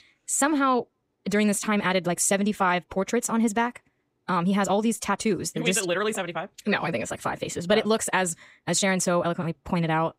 somehow during this time added like seventy-five portraits on his back. Um he has all these tattoos. That Wait, just... Is it literally 75? No, I think it's like five faces. But oh. it looks as as Sharon so eloquently pointed out